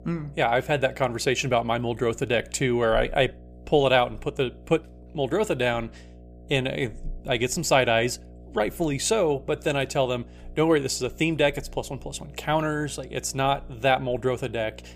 yeah i've had that conversation about my moldrotha deck too where I, I pull it out and put the put moldrotha down and I, I get some side eyes rightfully so but then i tell them don't worry this is a theme deck it's plus one plus one counters like it's not that moldrotha deck